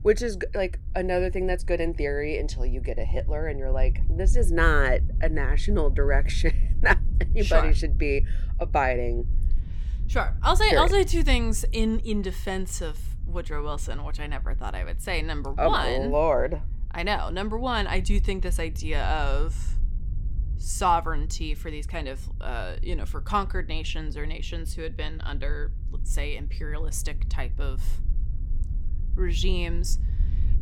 which is like another thing that's good in theory until you get a Hitler and you're like, this is not a national direction that anybody sure. should be abiding. Sure, I'll say Period. I'll say two things in in defense of Woodrow Wilson, which I never thought I would say. Number one, oh, Lord. I know. Number one, I do think this idea of sovereignty for these kind of, uh, you know, for conquered nations or nations who had been under, let's say, imperialistic type of regimes,